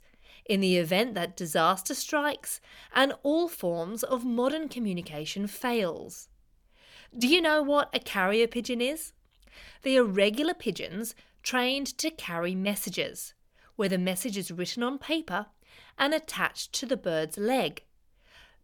in the event that disaster strikes and all forms of modern communication fails. Do you know what a carrier pigeon is? They are regular pigeons trained to carry messages, where the message is written on paper and attached to the bird's leg.